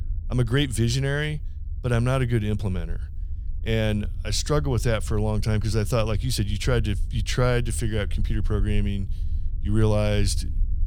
I'm a great visionary, but I'm not a good implementer and I struggled with that for a long time because I thought like you said you tried to you tried to figure out computer programming you realized